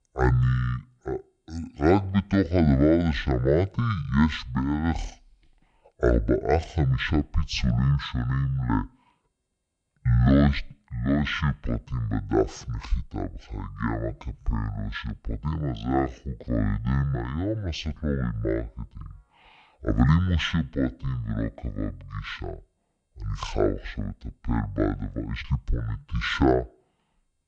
אני, רק בתוך הדבר הזה שאמרתי, יש בערך ארבעה, חמישה פיצולים שונים ל... לא אשאיר לא פרטים בדף נחיתה, בכלל הגיע מהקפיינל ולא אשאיר פרטים, אז אנחנו כבר יודעים היום לעשות לו רימרקטינג. אבל אם הוא אשאיר פרטים ולא קבע פגישה, אני חייב עכשיו לטפל בדבר, יש לי פה נטישה